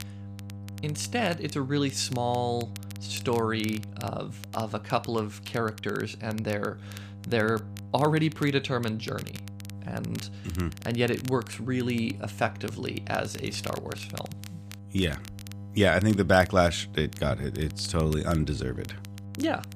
Instead, it's a really small story of of a couple of characters and their their already predetermined journey and mm-hmm. and yet it works really effectively as a Star Wars film yeah yeah I think the backlash it got it it's totally undeserved yeah